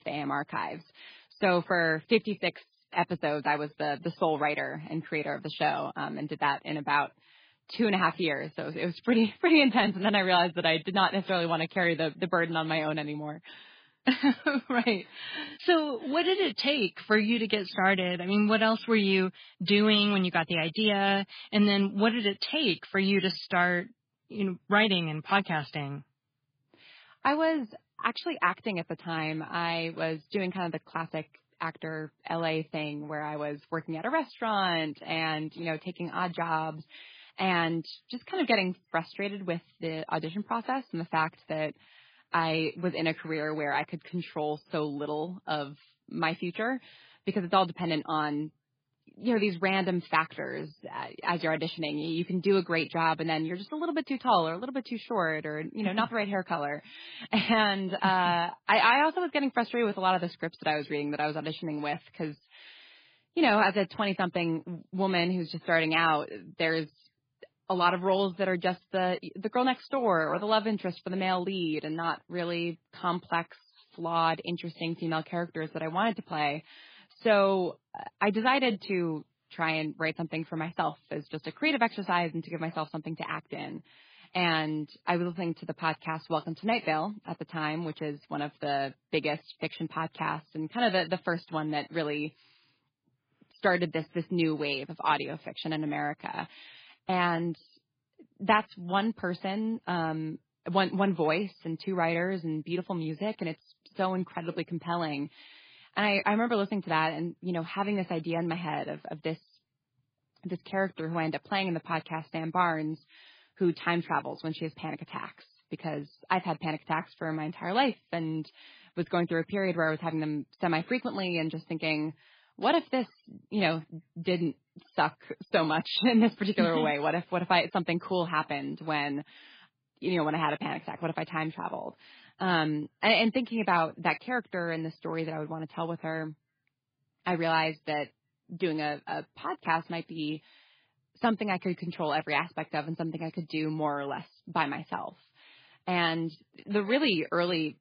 the AM Archives. So for fifty-six episodes, I was the, the sole writer and creator of the show, um, and did that in about two and a half years. So it was pretty pretty intense. And then I realized that I did not necessarily want to carry the the burden on my own anymore. right so what did it take for you to get started i mean what else were you doing when you got the idea and then what did it take for you to start you know, writing and podcasting i was actually acting at the time i was doing kind of the classic actor la thing where i was working at a restaurant and you know taking odd jobs and just kind of getting frustrated with the audition process and the fact that i was in a career where i could control so little of my future because it's all dependent on you know these random factors as you're auditioning you can do a great job and then you're just a little bit too tall or a little bit too short or you know not the right hair color and uh, I, I also was getting frustrated with a lot of the scripts that i was reading that i was auditioning with because you know as a 20 something woman who's just starting out there's a lot of roles that are just the the girl next door or the love interest for the male lead and not really complex, flawed, interesting female characters that I wanted to play. So I decided to try and write something for myself as just a creative exercise and to give myself something to act in. And I was listening to the podcast Welcome to Night Vale at the time, which is one of the biggest fiction podcasts and kind of the, the first one that really started this, this new wave of audio fiction in America. And that's one person, um, one one voice and two writers and beautiful music, and it's so incredibly compelling. And I, I remember listening to that and you know, having this idea in my head of of this, this character who I end up playing in the podcast, Sam Barnes, who time travels when she has panic attacks. Because I've had panic attacks for my entire life and was going through a period where I was having them semi-frequently and just thinking what if this you know didn't suck so much in this particular way what if what if i something cool happened when you know when i had a panic attack what if i time traveled um, and, and thinking about that character and the story that i would want to tell with her i realized that doing a, a podcast might be something i could control every aspect of and something i could do more or less by myself and the really early